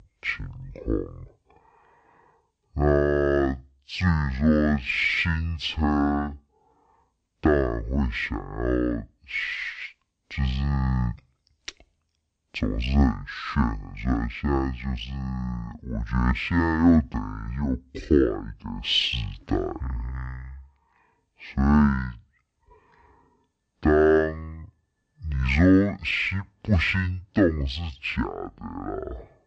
情况。那至于说新车，当然会想要就是。总是很炫很帅，现在就是我觉得现在又等于又跨一个世代，嗯，所以当你说心不心动是假的啦